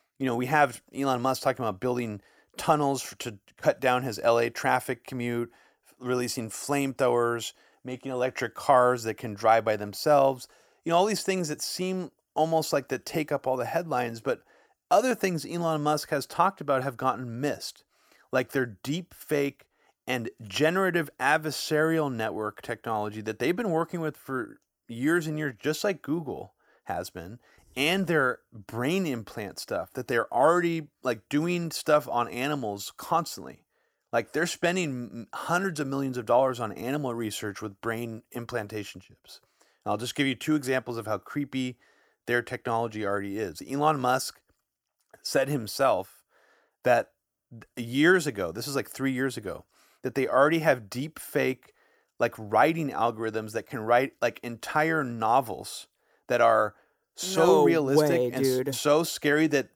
you know, we have Elon Musk talking about building tunnels to cut down his LA traffic commute, releasing flamethrowers, making electric cars that can drive by themselves, you know, all these things that seem almost like that take up all the headlines, but other things Elon Musk has talked about have gotten missed, like their deep fake and generative adversarial network technology that they've been working with for years and years just like Google has been and their brain implant stuff that they're already like doing stuff on animals constantly like they're spending hundreds of millions of dollars on animal research with brain implantation chips and i'll just give you two examples of how creepy their technology already is elon musk said himself that years ago this is like 3 years ago that they already have deep fake like writing algorithms that can write like entire novels that are so no realistic way, and dude. so scary that